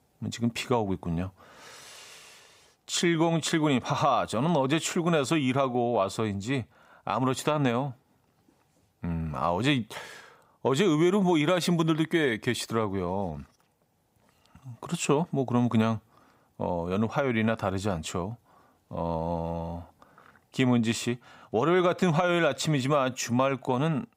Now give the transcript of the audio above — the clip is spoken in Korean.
은 지금 비가 오고 있군요. 7079님, 하하, 저는 어제 출근해서 일하고 와서인지 아무렇지도 않네요. 음, 아 어제 어제 의외로 뭐 일하신 분들도 꽤 계시더라고요. 그렇죠. 뭐 그럼 그냥 어, 연휴 화요일이나 다르지 않죠. 어, 김은지 씨 월요일 같은 화요일 아침이지만 주말권은